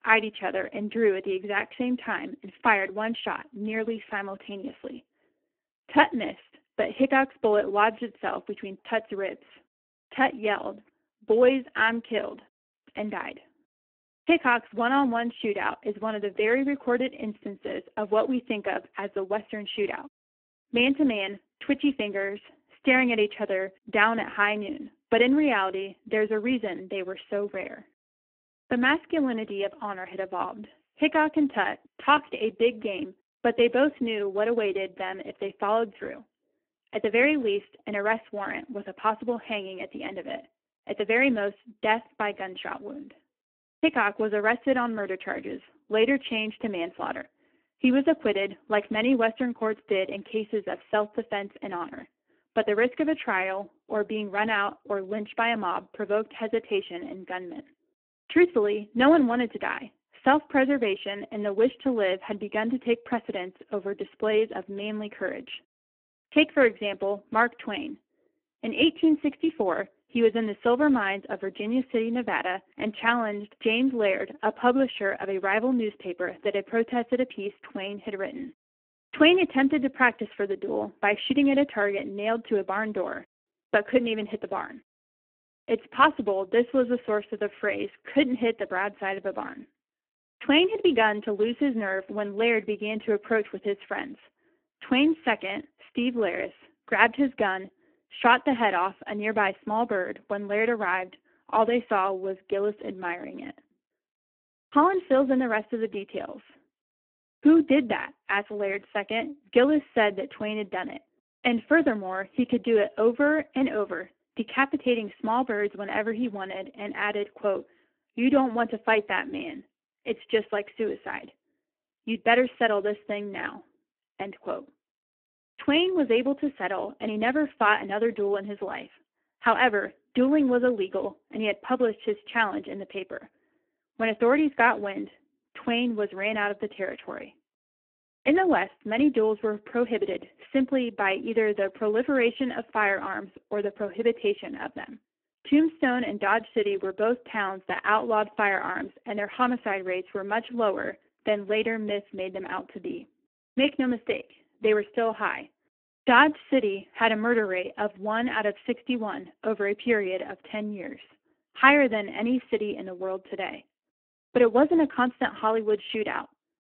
Eyed each other and drew at the exact same time and fired one shot nearly simultaneously. Tut missed, but Hickok's bullet lodged itself between Tut's ribs. Tut yelled, Boys, I'm killed, and died. Hickok's one on one shootout is one of the very recorded instances of what we think of as the Western shootout. Man to man, twitchy fingers, staring at each other down at high noon, but in reality, there's a reason they were so rare. The masculinity of honor had evolved. Hickok and Tut talked a big game, but they both knew what awaited them if they followed through. At the very least, an arrest warrant with a possible hanging at the end of it. At the very most, death by gunshot wound. Hickok was arrested on murder charges, later changed to manslaughter. He was acquitted, like many Western courts did in cases of self defense and honor. But the risk of a trial, or being run out, or lynched by a mob provoked hesitation in gunmen. Truthfully, no one wanted to die. Self preservation and the wish to live had begun to take precedence over displays of manly courage. Take, for example, Mark Twain. In 1864, he was in the silver mines of Virginia City, Nevada, and challenged James Laird, a publisher of a rival newspaper that had protested a piece Twain had written. Twain attempted to practice for the duel by shooting at a target nailed to a barn door, but couldn't even hit the barn it's possible this was the source of the phrase couldn't hit the broadside of a barn. twain had begun to lose his nerve when laird began to approach with his friends twain's second steve laris grabbed his gun shot the head off a nearby small bird when laird arrived all they saw was gillis admiring it. holland fills in the rest of the details who did that asked laird's second gillis said that twain had done it and furthermore he could do it over and over. Decapitating small birds whenever he wanted, and added, quote, You don't want to fight that man. It's just like suicide. You'd better settle this thing now. End quote. Twain was able to settle, and he never fought another duel in his life. However, dueling was illegal, and he had published his challenge in the paper. When authorities got wind, Twain was ran out of the territory. In the West, many duels were prohibited simply by either the proliferation of firearms or the prohibition of them. Tombstone and Dodge City were both towns that outlawed firearms, and their homicide rates were much lower than later myth made them out to be. Make no mistake, they were still high. Dodge City had a murder rate of 1 out of 61 over a period of 10 years, higher than any city in the world today. But it wasn't a constant Hollywood shootout.